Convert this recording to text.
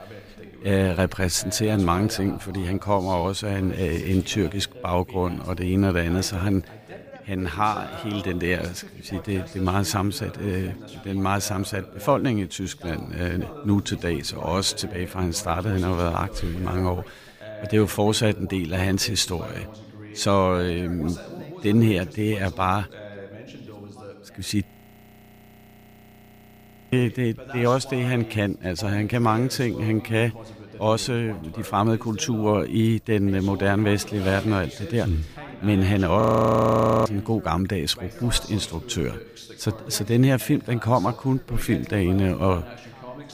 repræsenterer han mange ting Fordi han kommer også af en, øh, en tyrkisk baggrund Og det ene og det andet Så han han har hele den der Skal vi sige det, det meget sammensat, øh, Den meget sammensatte befolkning i Tyskland øh, Nu til dag Så også tilbage fra han startede Han har været aktiv i mange år og det er jo fortsat en del af hans historie. Så øhm, den her, det er bare skal vi sige det, det, det, det er også det han kan. Altså han kan mange ting. Han kan også de fremmede kulturer i den moderne vestlige verden og alt det der. Mm. Men han er også sådan en god gammeldags robust instruktør. Så så den her film, den kommer kun på filmdagene og